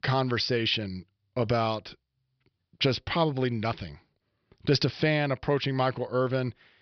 conversation about just probably nothing just a fan approaching michael irvin